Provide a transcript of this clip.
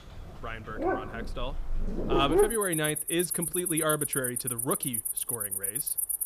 Brian Burke and Ron Hextall. Uh, but February 9th is completely arbitrary to the rookie scoring race.